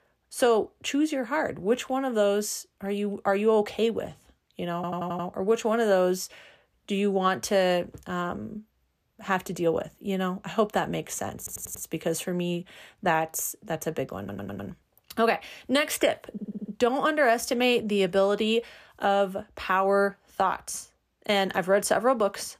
so choose your hard which one of those are you, are you okay with you know or which one of those do you want to um, have to deal with you know i hope that makes sense because for me that's that's a big one Okay, next tip. Don't underestimate the ability of power thoughts. And I've read several books